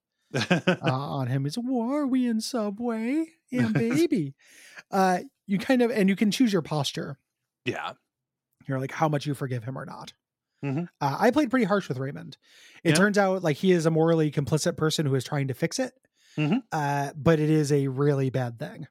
uh, on him. He's, why are we in Subway? Yeah, baby. uh You kind of, and you can choose your posture. Yeah. You're like, how much you forgive him or not. Mm-hmm. Uh, I played pretty harsh with Raymond. It yeah. turns out like he is a morally complicit person who is trying to fix it. Mm-hmm. Uh, but it is a really bad thing.